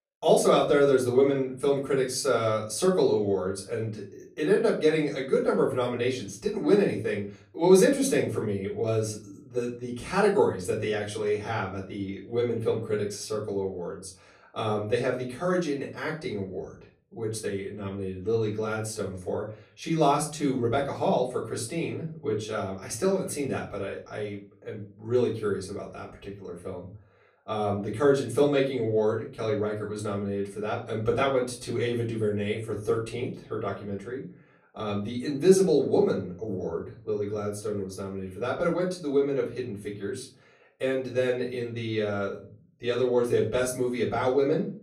also out there there's the women film critics uh, circle awards and it ended up getting a good number of nominations it didn't win anything what was interesting for me was the, the categories that they actually have at the women film critics circle awards um, they have the courage in acting award which they nominated lily gladstone for she lost to rebecca hall for christine which um, i still haven't seen that but I, I am really curious about that particular film um, the Courage in Filmmaking Award, Kelly Reichert was nominated for that, but that went to Ava DuVernay for Thirteenth, her documentary. Um, the Invisible Woman Award, Lily Gladstone was nominated for that, but it went to the Women of Hidden Figures. And then in the uh, the other awards, they have Best Movie About Women,